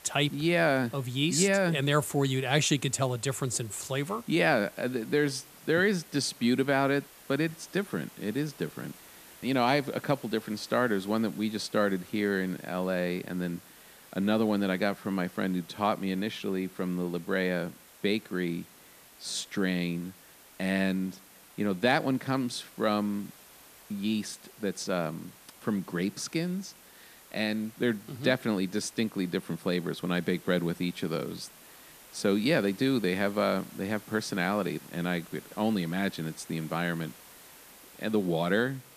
type yeah. of yeast, yeah. and therefore you actually could tell a difference in flavor. Yeah, there's there is dispute about it. But it's different. It is different. You know, I have a couple different starters one that we just started here in LA, and then another one that I got from my friend who taught me initially from the La Brea Bakery strain. And, you know, that one comes from yeast that's um, from grape skins. And they're mm-hmm. definitely distinctly different flavors when I bake bread with each of those. So yeah, they do. They have uh, they have personality, and I could only imagine it's the environment, and the water,